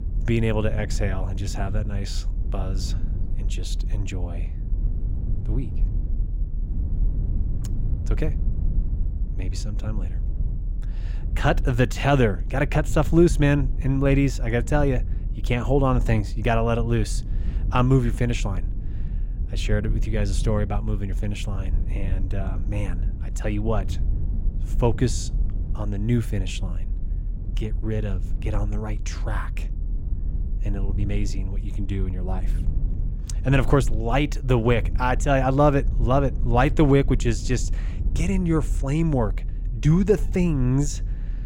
being able to exhale and just have that nice buzz and just enjoy the week. It's okay. Maybe sometime later. Cut the tether. Got to cut stuff loose, man. And ladies, I got to tell you, you can't hold on to things. You got to let it loose. I'll Move your finish line i shared it with you guys a story about moving your finish line and uh, man i tell you what focus on the new finish line get rid of get on the right track and it'll be amazing what you can do in your life and then of course light the wick i tell you i love it love it light the wick which is just get in your flame work do the things